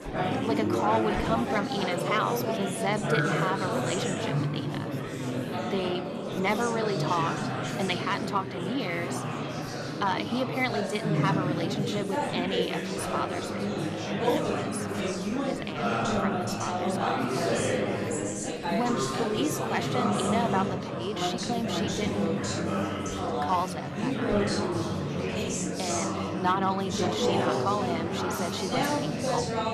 like a call would come from ina's house because zeb didn't have a relationship with ina they never really talked and they hadn't talked in years uh, he apparently didn't have a relationship with any of his father's family and ina was his aunt from his father's side when police questioned ina about the page she claimed she didn't call zeb that night and not only did she not call him she said she wasn't even home